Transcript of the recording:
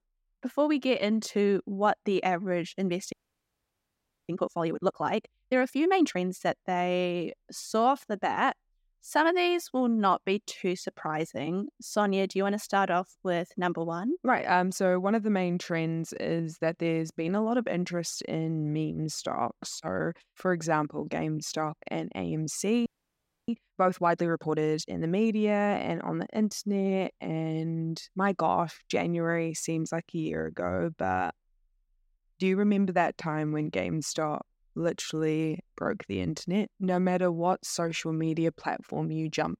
before we get into what the average investing portfolio would look like, there are a few main trends that they saw off the bat. Some of these will not be too surprising. Sonia, do you want to start off with number one? Right. Um, so, one of the main trends is that there's been a lot of interest in meme stocks. So, for example, GameStop and AMC, both widely reported in the media and on the internet. And my gosh, January seems like a year ago. But do you remember that time when GameStop? Literally broke the internet. No matter what social media platform you